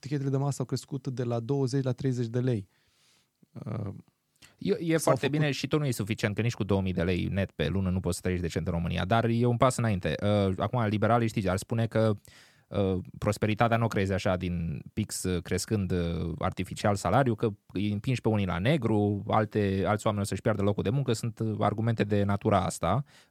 tichetele de masă au crescut de la 20 la 30 de lei. Uh, E S-au foarte făcut... bine și tot nu e suficient Că nici cu 2000 de lei net pe lună Nu poți să trăiești decent în România Dar e un pas înainte Acum liberalii știi, ar spune că prosperitatea nu creze așa din pix crescând artificial salariu, că îi împingi pe unii la negru, alte, alți oameni o să-și piardă locul de muncă, sunt argumente de natura asta,